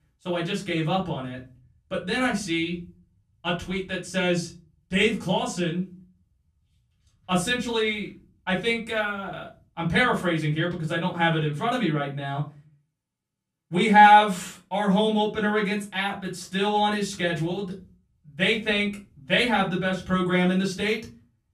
so i just gave up on it but then i see a tweet that says dave clausen essentially i think uh, i'm paraphrasing here because i don't have it in front of me right now we have our home opener against App, but still on his schedule. They think they have the best program in the state.